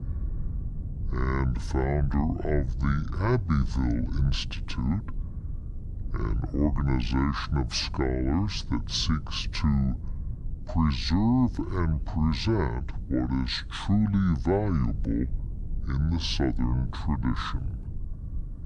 And founder of the Abbeville Institute, an organization of scholars that seeks to preserve and present what is truly valuable in the Southern tradition.